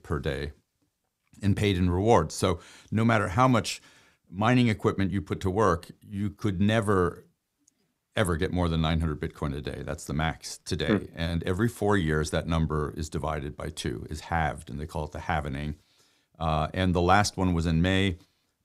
per day and paid in rewards. So, no matter how much mining equipment you put to work, you could never. Ever get more than 900 Bitcoin a day. That's the max today. Mm-hmm. And every four years, that number is divided by two, is halved, and they call it the halvening. Uh, and the last one was in May